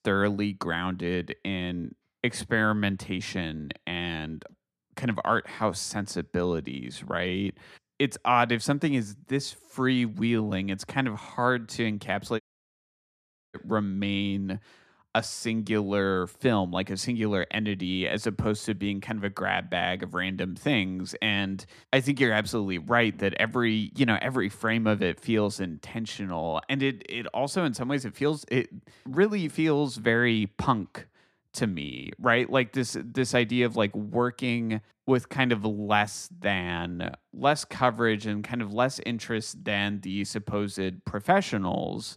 thoroughly grounded in experimentation and kind of art house sensibilities, right? It's odd. If something is this freewheeling, it's kind of hard to encapsulate, it remain a singular film, like a singular entity as opposed to being kind of a grab bag of random things? And I think you're absolutely right that every, you know, every frame of it feels intentional. And it it also in some ways it feels it really feels very punk to me, right? Like this this idea of like working with kind of less than less coverage and kind of less interest than the supposed professionals